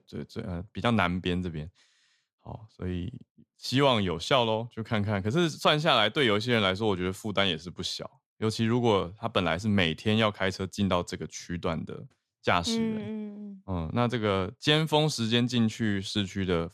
最最呃比较南边这边，好，所以希望有效喽，就看看。可是算下来，对有些人来说，我觉得负担也是不小，尤其如果他本来是每天要开车进到这个区段的。驾驶员，嗯，那这个尖峰时间进去市区的